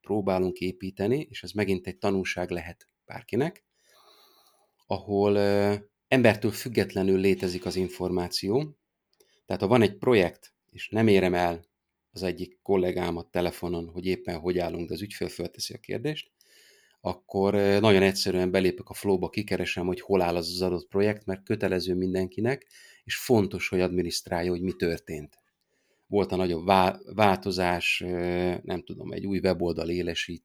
próbálunk építeni, és ez megint egy tanulság lehet bárkinek, ahol embertől függetlenül létezik az információ, tehát ha van egy projekt, és nem érem el az egyik kollégámat telefonon, hogy éppen hogy állunk, de az ügyfél fölteszi a kérdést, akkor nagyon egyszerűen belépek a flowba, kikeresem, hogy hol áll az az adott projekt, mert kötelező mindenkinek, és fontos, hogy adminisztrálja, hogy mi történt. Volt a nagyobb változás, nem tudom, egy új weboldal